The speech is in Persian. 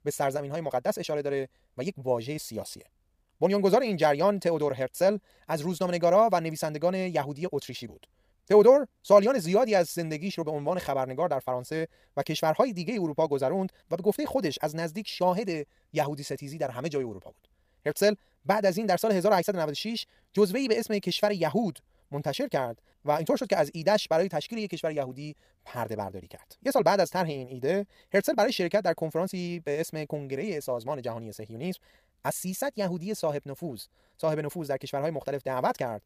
به سرزمین های مقدس اشاره داره و یک واژه سیاسیه بنیانگذار این جریان تئودور هرتسل از روزنامه‌نگارا و نویسندگان یهودی اتریشی بود تئودور سالیان زیادی از زندگیش رو به عنوان خبرنگار در فرانسه و کشورهای دیگه اروپا گذروند و به گفته خودش از نزدیک شاهد یهودی ستیزی در همه جای اروپا بود هرتسل بعد از این در سال 1896 جزوهی به اسم کشور یهود منتشر کرد و اینطور شد که از ایدش برای تشکیل یک یه کشور یه یهودی پرده برداری کرد یه سال بعد از طرح این ایده هرتسل برای شرکت در کنفرانسی به اسم کنگره سازمان جهانی سهیونیسم از 300 یهودی صاحب نفوذ صاحب نفوذ در کشورهای مختلف دعوت کرد